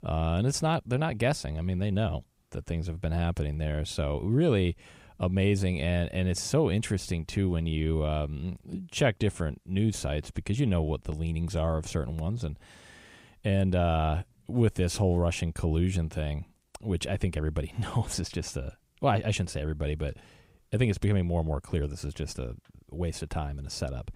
Uh, and it's not, they're not guessing. I mean, they know that things have been happening there. So, really amazing. And, and it's so interesting, too, when you um, check different news sites, because you know what the leanings are of certain ones. And, and, uh, with this whole Russian collusion thing, which I think everybody knows is just a, well, I, I shouldn't say everybody, but I think it's becoming more and more clear this is just a waste of time and a setup